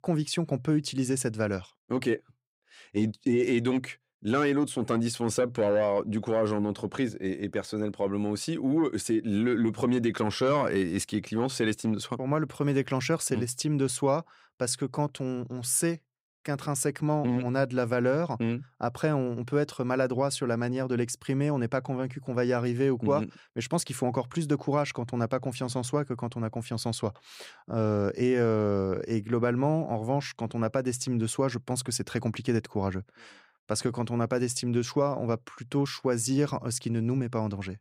conviction qu'on peut utiliser cette valeur. Ok. Et, et, et donc, l'un et l'autre sont indispensables pour avoir du courage en entreprise et, et personnel probablement aussi. Ou c'est le, le premier déclencheur et, et ce qui est client, c'est l'estime de soi. Pour moi, le premier déclencheur, c'est mmh. l'estime de soi, parce que quand on, on sait qu'intrinsèquement, mmh. on a de la valeur. Mmh. Après, on, on peut être maladroit sur la manière de l'exprimer, on n'est pas convaincu qu'on va y arriver ou quoi. Mmh. Mais je pense qu'il faut encore plus de courage quand on n'a pas confiance en soi que quand on a confiance en soi. Euh, et, euh, et globalement, en revanche, quand on n'a pas d'estime de soi, je pense que c'est très compliqué d'être courageux. Parce que quand on n'a pas d'estime de choix, on va plutôt choisir ce qui ne nous met pas en danger.